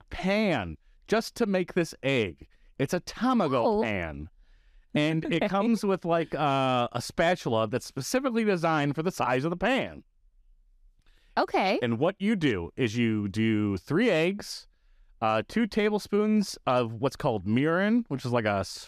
pan just to make this egg. It's a tamago oh. pan, and okay. it comes with like uh, a spatula that's specifically designed for the size of the pan. Okay. And what you do is you do three eggs, uh, two tablespoons of what's called mirin, which is like a